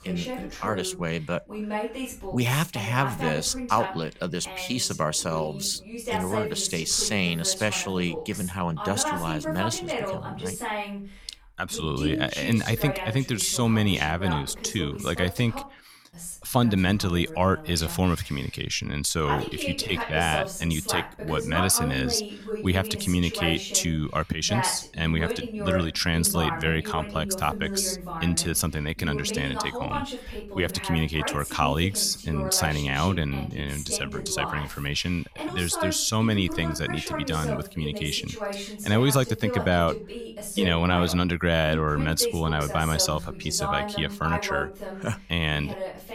in, in an artist way, but we have to have this outlet of this piece of ourselves in order to stay sane, especially given how industrialized medicine is becoming. Right? Absolutely, and I think I think there's so many avenues too. Like I think. Fundamentally, art is a form of communication, and so if you take that and you take what medicine is, we have to communicate to our patients, and we have to literally translate very complex topics into something they can understand and take home. We have to communicate to our colleagues in signing out and deciphering information. There's there's so many things that need to be done with communication, and I always like to think about, you know, when I was an undergrad or med school, and I would buy myself a piece of IKEA furniture, and